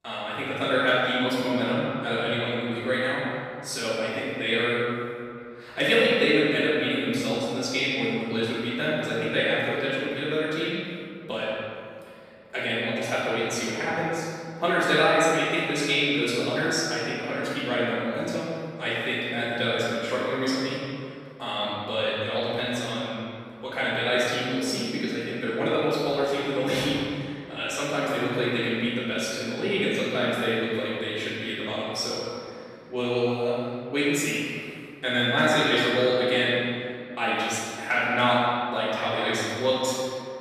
um, i think the thunder have the most momentum out of anyone in the league right now so i think they are i feel like they would end up beating themselves in this game more than the blaze would beat them because i think they have the potential to beat a better team but again we'll just have to wait and see what happens hunter's dead eyes i think this game goes to the hunters i think the hunters keep riding their momentum i think that the dead eyes have been struggling recently um, but it all depends on what kind of dead ice team we'll see because i think they're one of the most polar teams in the league uh sometimes they look like they can beat the best in the league and sometimes they look like they should be at the bottom so we'll uh wait and see and then lastly ice revolt again i just have not liked how the ice have looked